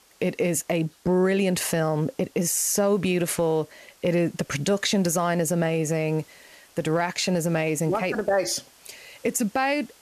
It is a brilliant film. It is so beautiful. It is, the production design is amazing. The direction is amazing. What's Kate- the base? It's about